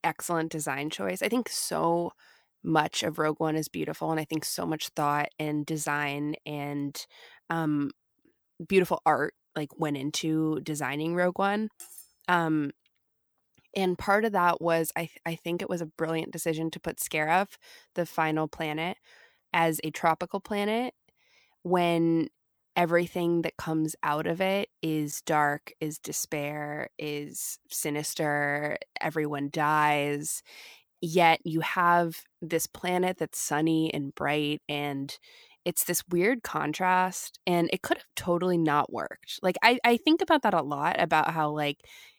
excellent design choice. I think so much of Rogue One is beautiful and I think so much thought and design and um beautiful art like went into designing Rogue One. Um and part of that was i th- i think it was a brilliant decision to put scarif the final planet as a tropical planet when everything that comes out of it is dark is despair is sinister everyone dies yet you have this planet that's sunny and bright and it's this weird contrast and it could have totally not worked like i, I think about that a lot about how like